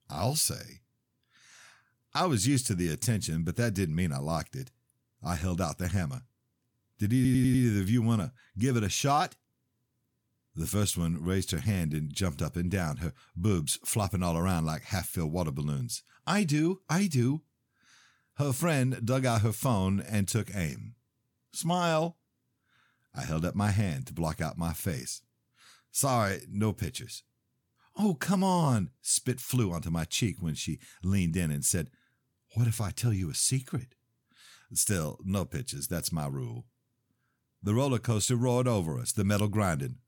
I'll say. I was used to the attention, but that didn't mean I liked it. I held out the hammer. Did either of you want to give it a shot? The first one raised her hand and jumped up and down, her boobs flopping all around like half filled water balloons. I do, I do. Her friend dug out her phone and took aim. Smile. I held up my hand to block out my face. Sorry, no pictures. Oh, come on! Spit flew onto my cheek when she leaned in and said, What if I tell you a secret? Still, no pictures, that's my rule. The roller coaster roared over us, the metal grinding.